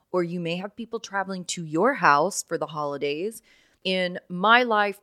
Or you may have people traveling to your house for the holidays. In my life,